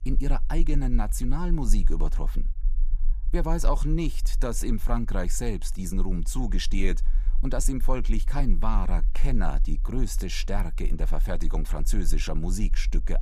in ihrer eigenen Nationalmusik übertroffen. Wer weiß auch nicht, dass ihm Frankreich selbst diesen Ruhm zugestehet und dass ihm folglich kein wahrer Kenner die größte Stärke in der Verfertigung französischer Musikstücke